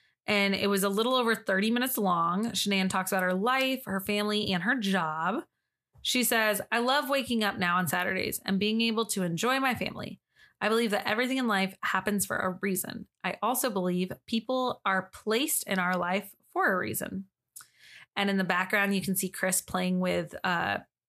and it was a little over 30 minutes long. Shanann talks about her life, her family, and her job. She says, I love waking up now on Saturdays and being able to enjoy my family. I believe that everything in life happens for a reason. I also believe people are placed in our life for a reason. And in the background, you can see Chris playing with uh,